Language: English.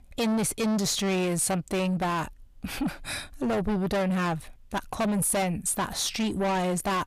in this industry is something that a lot of people don't have—that common sense, that streetwise,